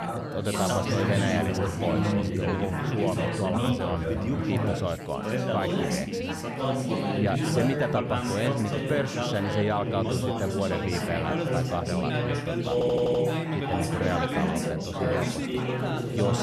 että otetaanpa tuo Venäjä riski pois. Ja sitten, oho, Suomi, tuollahan se on hittosoikoon kaikki veeksi. Ja se, mitä tapahtuu ensin niin pörssissä, niin se jalkautuu sitten vuoden viipeellä tai kahdella niin, tota, sitten, niin reaalitalouteen tosi helposti, jos